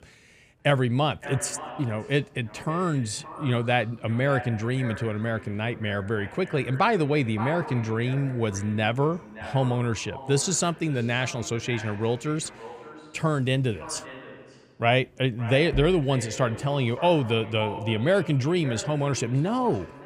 every month. It's, you know, it, it turns, you know, that American dream into an American nightmare very quickly. And by the way, the American dream was never home ownership. This is something the National Association of Realtors turned into this. Right? They, they're they the ones that started telling you, oh, the, the the American dream is home ownership. No,